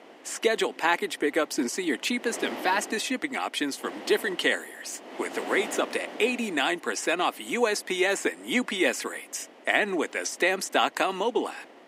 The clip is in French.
Schedule package pickups and see your cheapest and fastest shipping options from different carriers with rates up to 89% off USPS and UPS rates. And with the stamps.com mobile app,